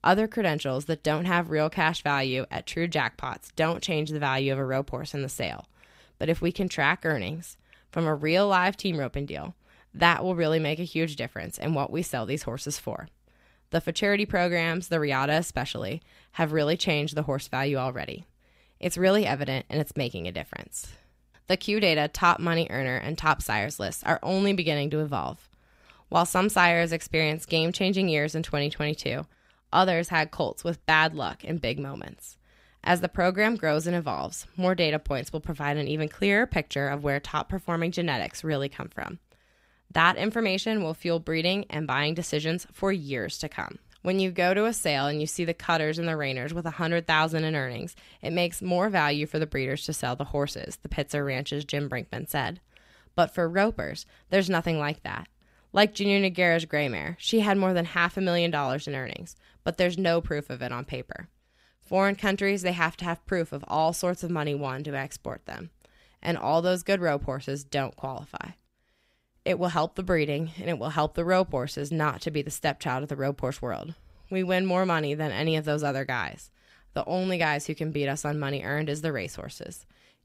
Other credentials that don't have real cash value at true jackpots don't change the value of a rope horse in the sale. But if we can track earnings from a real live team roping deal, that will really make a huge difference in what we sell these horses for. The fraternity programs, the Riata especially, have really changed the horse value already. It's really evident and it's making a difference. The Q data top money earner and top sires lists are only beginning to evolve. While some sires experienced game-changing years in 2022, others had colts with bad luck in big moments. As the program grows and evolves, more data points will provide an even clearer picture of where top-performing genetics really come from. That information will fuel breeding and buying decisions for years to come. When you go to a sale and you see the cutters and the rainers with a hundred thousand in earnings, it makes more value for the breeders to sell the horses, the pitzer ranches Jim Brinkman said, But for ropers, there's nothing like that, like Junior Nagera's gray mare, she had more than half a million dollars in earnings, but there's no proof of it on paper. Foreign countries, they have to have proof of all sorts of money won to export them, and all those good rope horses don't qualify it will help the breeding and it will help the rope horses not to be the stepchild of the rope horse world we win more money than any of those other guys the only guys who can beat us on money earned is the race horses